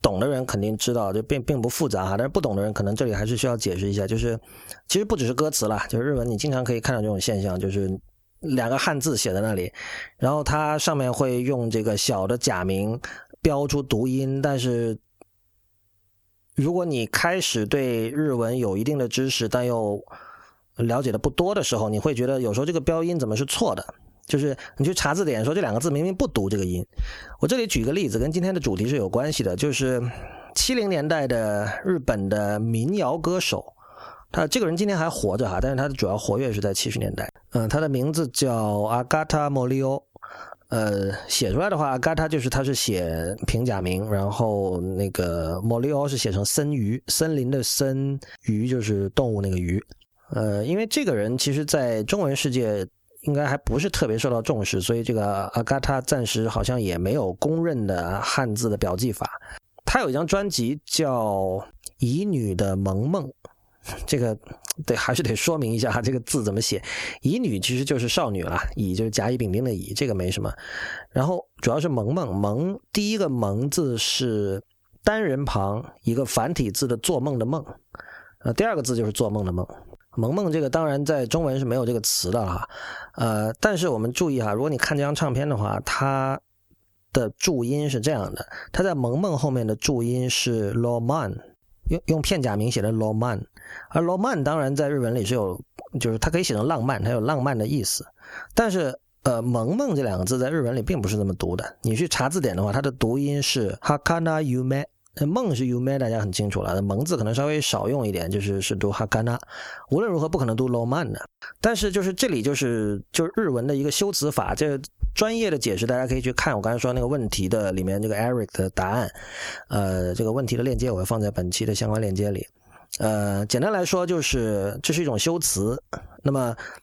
懂的人肯定知道，就并并不复杂哈。但是不懂的人可能这里还是需要解释一下，就是其实不只是歌词啦，就是日文你经常可以看到这种现象，就是两个汉字写在那里，然后它上面会用这个小的假名标出读音。但是如果你开始对日文有一定的知识，但又了解的不多的时候，你会觉得有时候这个标音怎么是错的。就是你去查字典，说这两个字明明不读这个音。我这里举个例子，跟今天的主题是有关系的，就是七零年代的日本的民谣歌手，他这个人今天还活着哈，但是他的主要活跃是在七十年代。嗯，他的名字叫阿嘎塔·莫利欧。呃，写出来的话，阿嘎塔就是他是写平假名，然后那个莫利欧是写成森鱼，森林的森鱼就是动物那个鱼。呃，因为这个人其实在中文世界。应该还不是特别受到重视，所以这个阿嘎他暂时好像也没有公认的汉字的表记法。他有一张专辑叫《乙女的萌萌》，这个得还是得说明一下这个字怎么写。乙女其实就是少女了，乙就是甲乙丙丁,丁的乙，这个没什么。然后主要是萌萌，萌第一个萌字是单人旁，一个繁体字的做梦的梦。呃，第二个字就是做梦的梦。萌萌这个当然在中文是没有这个词的了哈。呃，但是我们注意哈，如果你看这张唱片的话，它的注音是这样的。它在“萌萌”后面的注音是 “lo man”，用用片假名写的 “lo man”。而 “lo man” 当然在日本里是有，就是它可以写成“浪漫”，它有“浪漫”的意思。但是，呃，“萌萌”这两个字在日本里并不是这么读的。你去查字典的话，它的读音是 “hakana yume”。梦是 y u m y 大家很清楚了。那“萌”字可能稍微少用一点，就是是读 “hakana”。无论如何，不可能读 “lo man” 的。但是就是这里就是就是日文的一个修辞法，这专业的解释大家可以去看我刚才说那个问题的里面这个 Eric 的答案，呃这个问题的链接我会放在本期的相关链接里，呃简单来说就是这、就是一种修辞，那